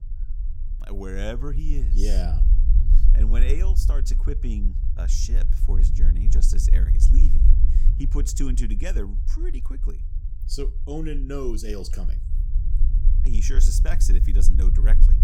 Wherever he is. Yeah and when ael starts equipping a ship for his journey just as eric is leaving he puts two and two together pretty quickly. so onan knows ael's coming he sure suspects it if he doesn't know directly